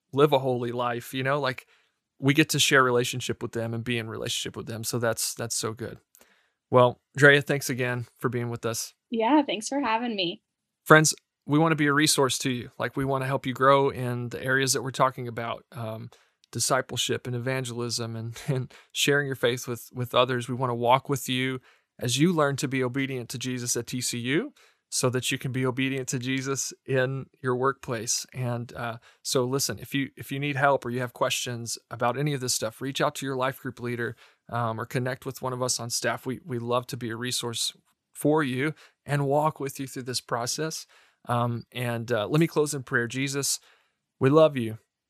live a holy life, you know, like we get to share relationship with them and be in relationship with them. So that's that's so good. Well, Drea, thanks again for being with us. Yeah. Thanks for having me. Friends we want to be a resource to you. Like we want to help you grow in the areas that we're talking about—discipleship um, and evangelism and, and sharing your faith with with others. We want to walk with you as you learn to be obedient to Jesus at TCU, so that you can be obedient to Jesus in your workplace. And uh, so, listen—if you if you need help or you have questions about any of this stuff, reach out to your life group leader um, or connect with one of us on staff. We we love to be a resource for you and walk with you through this process. Um, and uh, let me close in prayer. Jesus, we love you.